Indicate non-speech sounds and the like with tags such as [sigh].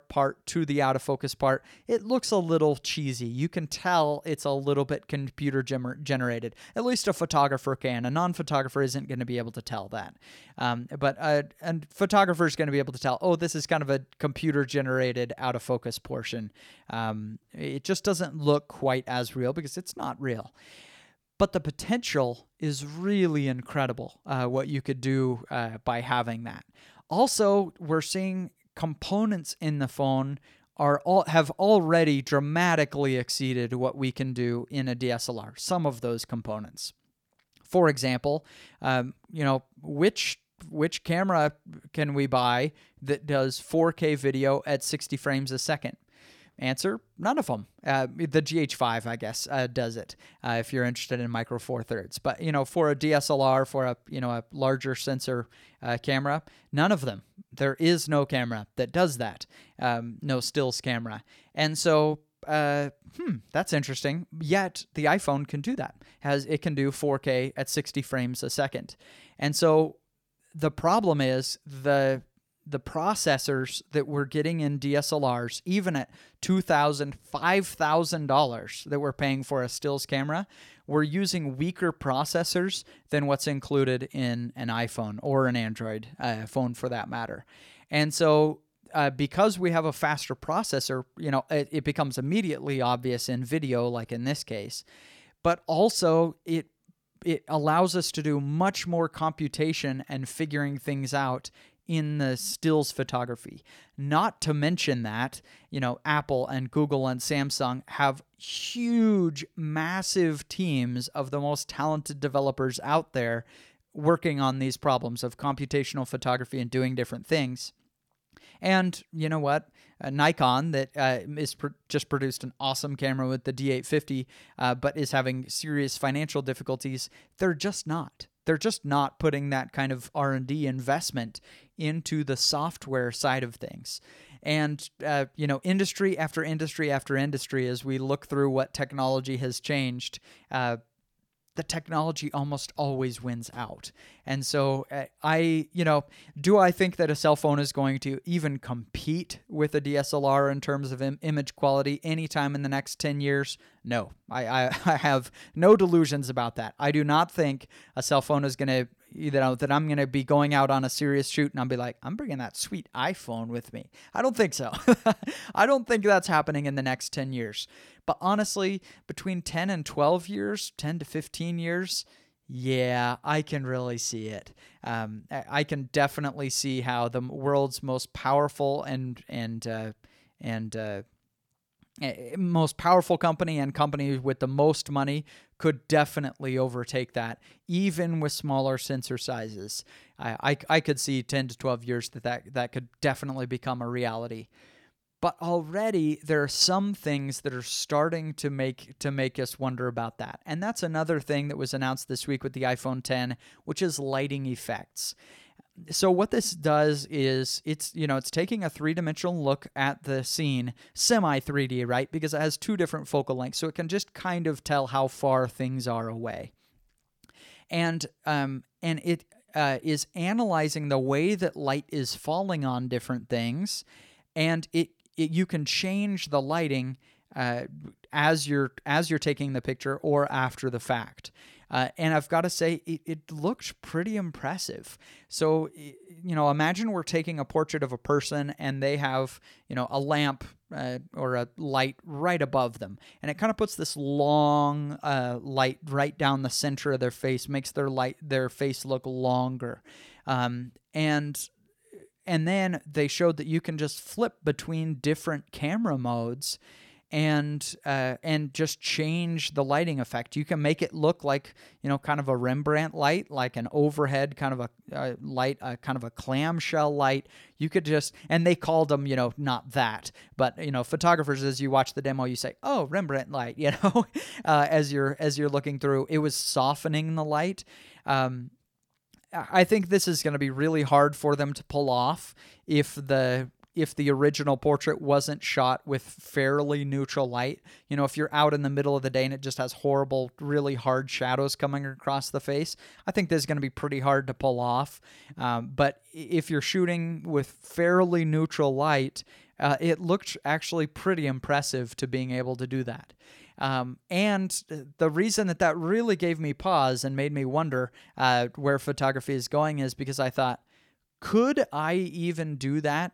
part to the out of focus part, it looks a little cheesy. you can tell it's a little bit computer generated. at least a photographer can. a non-photographer isn't going to be able to tell that. Um, but a photographer is going to be able to tell, oh, this is kind of a computer generated out of focus portion. Um, it just doesn't look quite as real because it's not real. But the potential is really incredible. Uh, what you could do uh, by having that. Also, we're seeing components in the phone are all, have already dramatically exceeded what we can do in a DSLR. Some of those components, for example, um, you know, which which camera can we buy that does 4K video at 60 frames a second? Answer? None of them. Uh, the GH5, I guess, uh, does it, uh, if you're interested in micro four-thirds. But, you know, for a DSLR, for a, you know, a larger sensor uh, camera, none of them. There is no camera that does that. Um, no stills camera. And so, uh, hmm, that's interesting. Yet, the iPhone can do that. Has It can do 4K at 60 frames a second. And so, the problem is the the processors that we're getting in DSLRs, even at 2000 dollars $5,000 that we're paying for a stills camera, we're using weaker processors than what's included in an iPhone or an Android uh, phone, for that matter. And so, uh, because we have a faster processor, you know, it, it becomes immediately obvious in video, like in this case. But also, it it allows us to do much more computation and figuring things out. In the stills photography. Not to mention that, you know, Apple and Google and Samsung have huge, massive teams of the most talented developers out there working on these problems of computational photography and doing different things. And you know what? Nikon, that uh, is pro- just produced an awesome camera with the D850, uh, but is having serious financial difficulties, they're just not they're just not putting that kind of r&d investment into the software side of things and uh, you know industry after industry after industry as we look through what technology has changed uh, the technology almost always wins out and so uh, i you know do i think that a cell phone is going to even compete with a dslr in terms of Im- image quality anytime in the next 10 years no I, I, I have no delusions about that i do not think a cell phone is going to you know that i'm going to be going out on a serious shoot and i'll be like i'm bringing that sweet iphone with me i don't think so [laughs] i don't think that's happening in the next 10 years but honestly between 10 and 12 years 10 to 15 years yeah i can really see it um, I, I can definitely see how the world's most powerful and and uh, and uh, most powerful company and companies with the most money could definitely overtake that, even with smaller sensor sizes. I, I I could see ten to twelve years that that that could definitely become a reality. But already there are some things that are starting to make to make us wonder about that, and that's another thing that was announced this week with the iPhone 10, which is lighting effects so what this does is it's you know it's taking a three-dimensional look at the scene semi 3d right because it has two different focal lengths so it can just kind of tell how far things are away and um and it uh, is analyzing the way that light is falling on different things and it, it you can change the lighting uh, as you're as you're taking the picture or after the fact uh, and I've got to say it, it looks pretty impressive so you know imagine we're taking a portrait of a person and they have you know a lamp uh, or a light right above them and it kind of puts this long uh, light right down the center of their face makes their light their face look longer um, and and then they showed that you can just flip between different camera modes and uh, and just change the lighting effect. You can make it look like you know, kind of a Rembrandt light, like an overhead kind of a, a light, a kind of a clamshell light. You could just and they called them, you know, not that, but you know, photographers. As you watch the demo, you say, "Oh, Rembrandt light," you know, [laughs] uh, as you're as you're looking through. It was softening the light. Um, I think this is going to be really hard for them to pull off if the if the original portrait wasn't shot with fairly neutral light you know if you're out in the middle of the day and it just has horrible really hard shadows coming across the face i think this is going to be pretty hard to pull off um, but if you're shooting with fairly neutral light uh, it looked actually pretty impressive to being able to do that um, and the reason that that really gave me pause and made me wonder uh, where photography is going is because i thought could i even do that